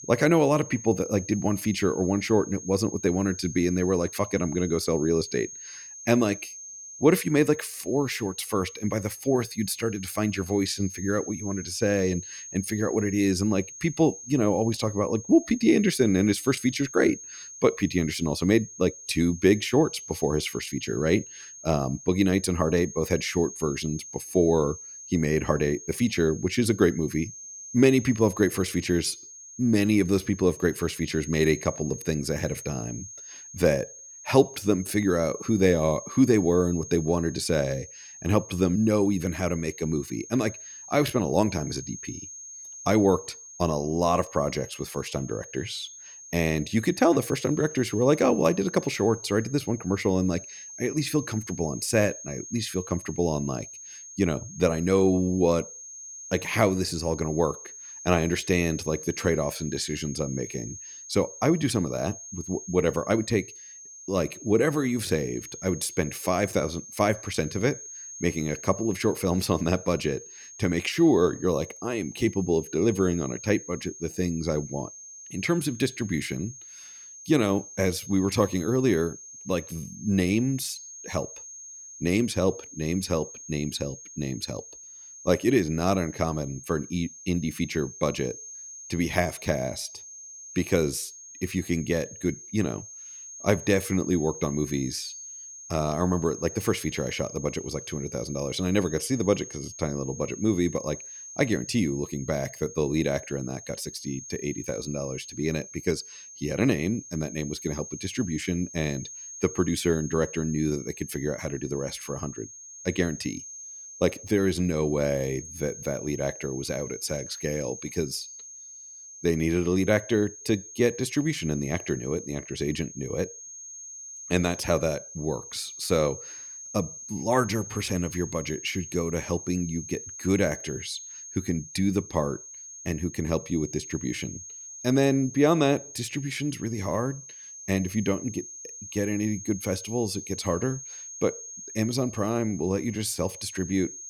Like I know a lot of people that like did one feature or one short, and it wasn't what they wanted to be, and they were like, "Fuck it, I'm going to go sell real estate." And like, what if you made like four shorts first, and by the fourth you'd started to find your voice and figure out what you wanted to say, and and figure out what it is. And like people, you know, always talk about like, well, P.T. Anderson and his first feature is great, but P.T. Anderson also made like two big shorts before his first feature, right? Um, Boogie Nights and Hard Eight both had short versions before he made Hard Eight, the feature, which is a great movie. Many people have great first features. Many of those people have great first features made a couple of things ahead of time that helped them figure out who they are, who they were and what they wanted to say, and helped them know even how to make a movie. And like I've spent a long time as a DP. I worked on a lot of projects with first time directors. And you could tell the first time directors who were like, oh well, I did a couple shorts or I did this one commercial and like I at least feel comfortable on set and I at least feel comfortable on like, you know, that I know what like how this is all going to work and I understand like the trade-offs and decisions I'm making. So I would do some of that with whatever I would take, like whatever you've saved, I would spend 5,000, 5% of it making a couple of short films on that budget to make sure you're like, I am capable of delivering on a tight budget. The things I want in terms of distribution, you know, as we were talking earlier, like names help, names, help, names, help, names, help, names, help. Like it is not uncommon for an e- indie feature budget to be half cast, because if you can get good, you know, I've definitely worked on movies. Uh, I remember like the first feature I shot; the budget was like two hundred thousand dollars, and I never got to see the budget because it's a tiny little budget movie. But like, I guarantee you, looking back, that the lead actor in that got sixty to eighty thousand dollars to be in it because he had a name, and that name was going to help with distribution, and the producer and director knew that they could figure out how to do the rest for a hundred. I guarantee like there is no way that that lead actor was out at Sag Scale because they needed a lead actor to get distribution and the actor knew it and the actor's agent knew it and that's how that works so a larger percent of your budget should go to helping you get good actors who can do the part and who can help you with distribution and then beyond that distribution's really hard and if you don't get, get any good festivals, it gets harder. But Amazon Prime will let you just self-distribute.